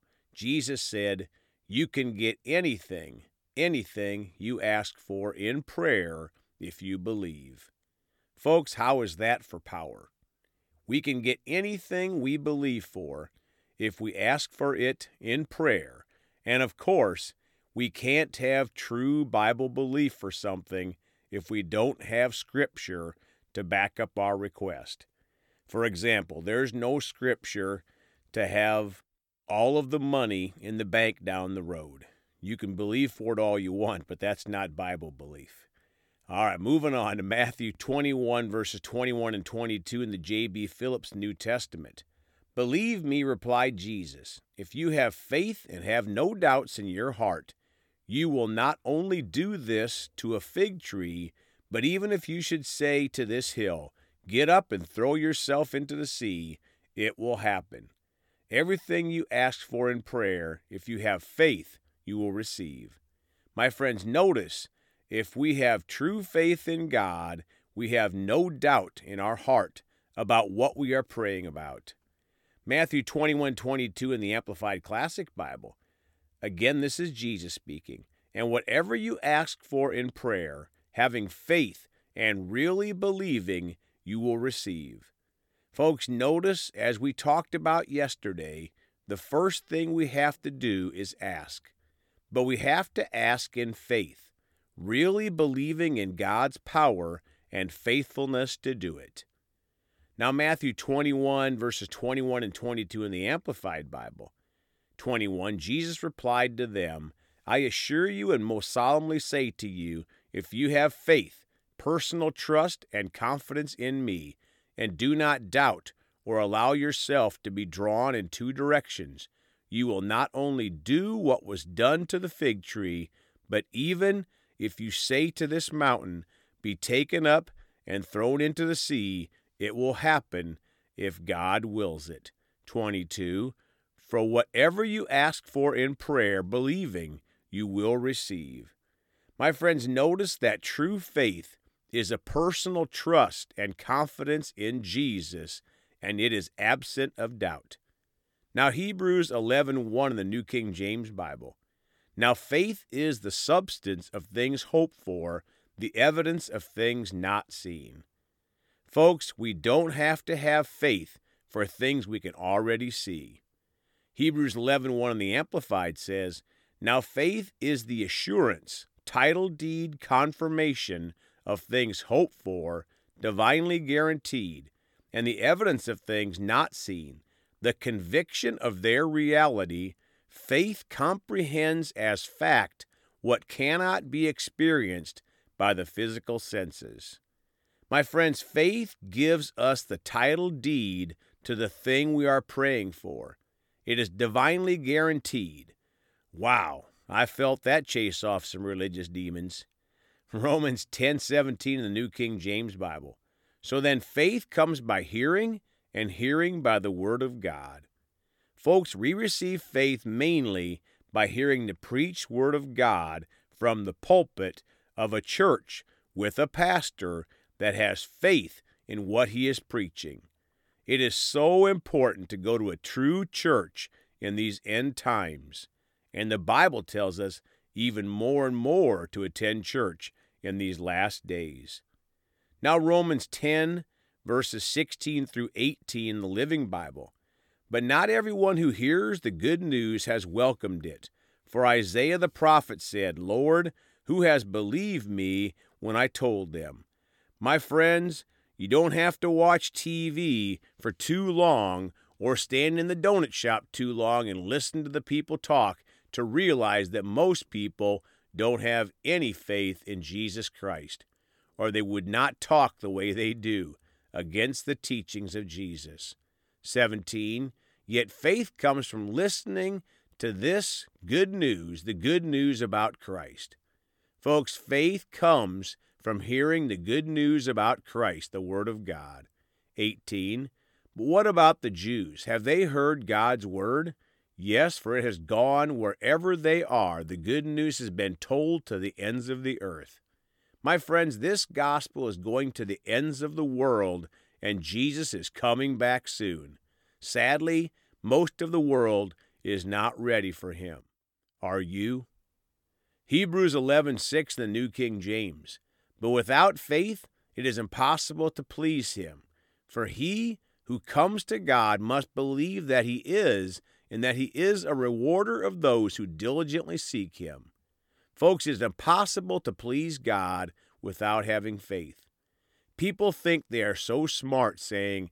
jesus said you can get anything anything you ask for in prayer if you believe folks how is that for power we can get anything we believe for if we ask for it in prayer and of course, we can't have true Bible belief for something if we don't have scripture to back up our request. For example, there's no scripture to have all of the money in the bank down the road. You can believe for it all you want, but that's not Bible belief. All right, moving on to Matthew 21, verses 21 and 22 in the J.B. Phillips New Testament. Believe me, replied Jesus. If you have faith and have no doubts in your heart, you will not only do this to a fig tree, but even if you should say to this hill, get up and throw yourself into the sea, it will happen. Everything you ask for in prayer, if you have faith, you will receive. My friends, notice if we have true faith in God, we have no doubt in our heart about what we are praying about. Matthew 21:22 in the Amplified Classic Bible Again this is Jesus speaking and whatever you ask for in prayer having faith and really believing you will receive Folks notice as we talked about yesterday the first thing we have to do is ask but we have to ask in faith really believing in God's power and faithfulness to do it now, Matthew 21, verses 21 and 22 in the Amplified Bible. 21, Jesus replied to them, I assure you and most solemnly say to you, if you have faith, personal trust, and confidence in me, and do not doubt or allow yourself to be drawn in two directions, you will not only do what was done to the fig tree, but even if you say to this mountain, be taken up and thrown into the sea, it will happen if God wills it. 22. For whatever you ask for in prayer, believing, you will receive. My friends, notice that true faith is a personal trust and confidence in Jesus, and it is absent of doubt. Now, Hebrews 11 1 in the New King James Bible. Now, faith is the substance of things hoped for, the evidence of things not seen folks, we don't have to have faith for things we can already see. hebrews 11.1 1 in the amplified says, "now faith is the assurance, title, deed, confirmation, of things hoped for, divinely guaranteed, and the evidence of things not seen, the conviction of their reality. faith comprehends as fact what cannot be experienced by the physical senses. My friend's faith gives us the title deed to the thing we are praying for. It is divinely guaranteed. Wow. I felt that chase off some religious demons. Romans 10:17 in the New King James Bible. So then faith comes by hearing and hearing by the word of God. Folks we receive faith mainly by hearing the preached word of God from the pulpit of a church with a pastor that has faith in what he is preaching. It is so important to go to a true church in these end times. And the Bible tells us even more and more to attend church in these last days. Now, Romans 10, verses 16 through 18, the Living Bible. But not everyone who hears the good news has welcomed it. For Isaiah the prophet said, Lord, who has believed me when I told them? My friends, you don't have to watch TV for too long or stand in the donut shop too long and listen to the people talk to realize that most people don't have any faith in Jesus Christ, or they would not talk the way they do against the teachings of Jesus. 17. Yet faith comes from listening to this good news, the good news about Christ. Folks, faith comes from hearing the good news about christ the word of god 18 but what about the jews have they heard god's word yes for it has gone wherever they are the good news has been told to the ends of the earth my friends this gospel is going to the ends of the world and jesus is coming back soon sadly most of the world is not ready for him are you hebrews 11:6 the new king james but without faith it is impossible to please him for he who comes to god must believe that he is and that he is a rewarder of those who diligently seek him. folks it's impossible to please god without having faith people think they are so smart saying